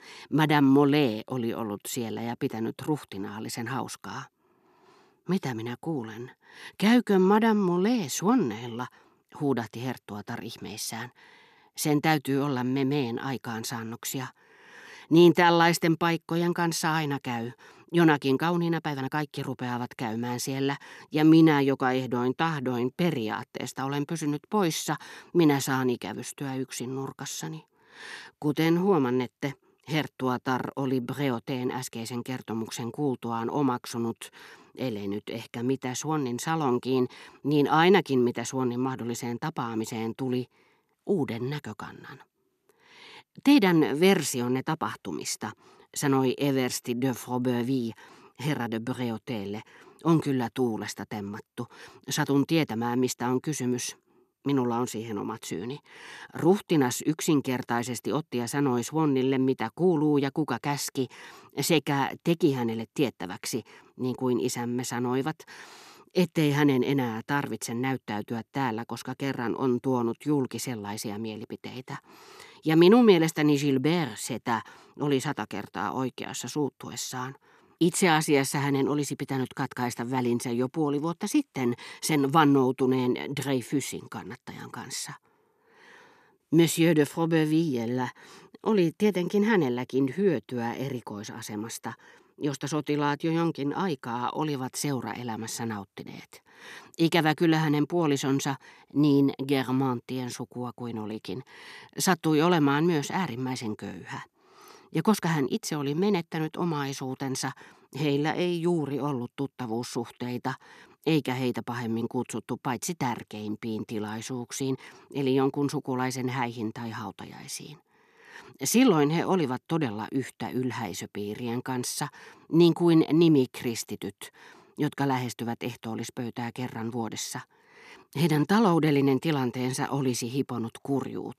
Madame Mole oli ollut siellä ja pitänyt ruhtinaallisen hauskaa. Mitä minä kuulen? Käykö Madame Mole suonneella? huudahti Herttuatar ihmeissään. Sen täytyy olla memeen aikaansaannoksia. Niin tällaisten paikkojen kanssa aina käy. Jonakin kauniina päivänä kaikki rupeavat käymään siellä, ja minä, joka ehdoin tahdoin periaatteesta olen pysynyt poissa, minä saan ikävystyä yksin nurkassani. Kuten huomannette, Hertuatar oli Breoteen äskeisen kertomuksen kuultuaan omaksunut, eli nyt ehkä mitä Suonnin salonkiin, niin ainakin mitä Suonnin mahdolliseen tapaamiseen tuli, uuden näkökannan. Teidän versionne tapahtumista, sanoi Eversti de Frobevi, herra de Breoteelle, on kyllä tuulesta temmattu. Satun tietämään, mistä on kysymys, minulla on siihen omat syyni. Ruhtinas yksinkertaisesti otti ja sanoi Swonnille, mitä kuuluu ja kuka käski, sekä teki hänelle tiettäväksi, niin kuin isämme sanoivat, ettei hänen enää tarvitse näyttäytyä täällä, koska kerran on tuonut julki sellaisia mielipiteitä. Ja minun mielestäni Gilbert setä oli sata kertaa oikeassa suuttuessaan. Itse asiassa hänen olisi pitänyt katkaista välinsä jo puoli vuotta sitten sen vannoutuneen Dreyfusin kannattajan kanssa. Monsieur de Frobeville oli tietenkin hänelläkin hyötyä erikoisasemasta, josta sotilaat jo jonkin aikaa olivat seuraelämässä nauttineet. Ikävä kyllä hänen puolisonsa, niin Germanttien sukua kuin olikin, sattui olemaan myös äärimmäisen köyhä. Ja koska hän itse oli menettänyt omaisuutensa, heillä ei juuri ollut tuttavuussuhteita, eikä heitä pahemmin kutsuttu paitsi tärkeimpiin tilaisuuksiin, eli jonkun sukulaisen häihin tai hautajaisiin. Silloin he olivat todella yhtä ylhäisöpiirien kanssa, niin kuin nimikristityt, jotka lähestyvät ehtoollispöytää kerran vuodessa – heidän taloudellinen tilanteensa olisi hiponut